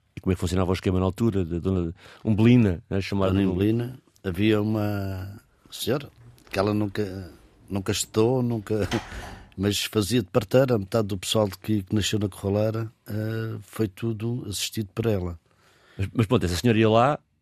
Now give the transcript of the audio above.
e como é que funcionava o esquema na altura da dona Umbelina, havia uma senhora que ela nunca nunca estou, nunca Mas fazia de parteira metade do pessoal que nasceu na Corralara uh, foi tudo assistido por ela. Mas, mas pronto, essa a senhora ia lá